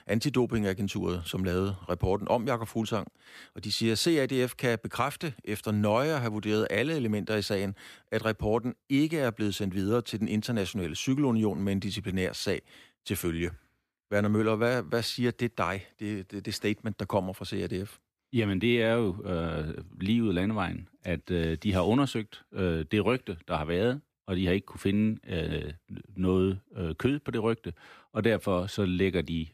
antidopingagenturet, som lavede rapporten om Jakob Fuglsang. Og de siger, at CADF kan bekræfte, efter nøje at have vurderet alle elementer i sagen, at rapporten ikke er blevet sendt videre til den internationale cykelunion med en disciplinær sag til følge. Werner Møller, hvad, hvad siger det dig, det, det, det statement, der kommer fra CADF? Jamen, det er jo øh, lige ud landevejen, at øh, de har undersøgt øh, det rygte, der har været, og de har ikke kunne finde øh, noget øh, kød på det rygte, og derfor så lægger de